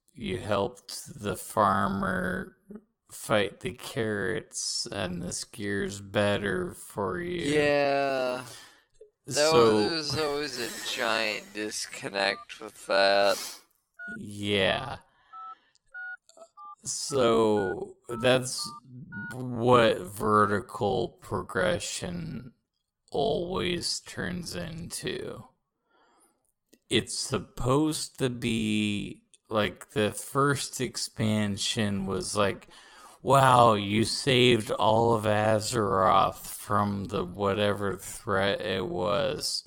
you helped the farmer fight the carrots, and this gear's better for you. Yeah, there so, there's always a giant disconnect with that. Yeah, so that's what vertical progression always turns into. It's supposed to be, like, the first expansion was like, wow, you saved all of Azeroth from the whatever threat it was.